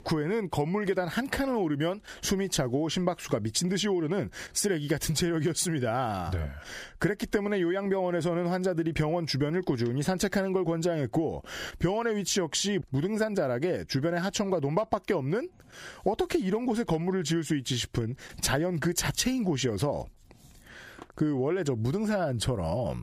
건물 계단 한 칸을 오르면 숨이 차고 심박수가 미친 듯이 오르는 쓰레기 같은 체력이었습니다. 네. 그랬기 때문에 요양병원에서는 환자들이 병원 주변을 꾸준히 산책하는 걸 권장했고 병원의 위치 역시 무등산 자락에 주변에 하천과 논밭밖에 없는 어떻게 이런 곳에 건물을 지을 수 있지 싶은 자연 그 자체인 곳이어서 그 원래 저 무등산처럼